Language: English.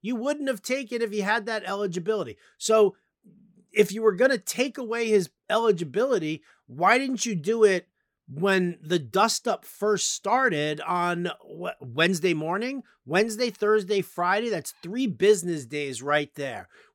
you wouldn't have taken if you had that eligibility. So if you were going to take away his eligibility, why didn't you do it? When the dust up first started on Wednesday morning, Wednesday, Thursday, Friday, that's three business days right there